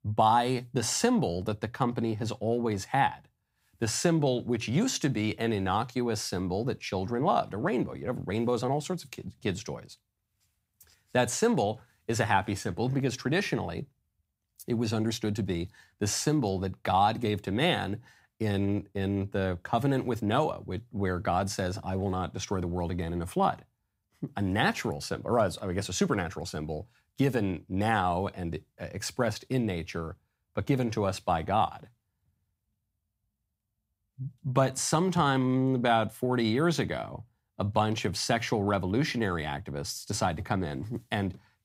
by the symbol that the company has always had, the symbol which used to be an innocuous symbol that children loved, a rainbow. You'd have rainbows on all sorts of kids', kids toys. That symbol is a happy symbol because traditionally it was understood to be the symbol that God gave to man. In, in the covenant with noah which, where god says i will not destroy the world again in a flood a natural symbol or i guess a supernatural symbol given now and expressed in nature but given to us by god but sometime about 40 years ago a bunch of sexual revolutionary activists decide to come in and